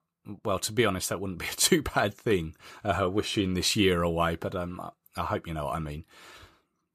well, to be honest, that wouldn't be a too bad thing. Uh, wishing this year away, but um, I hope you know what I mean.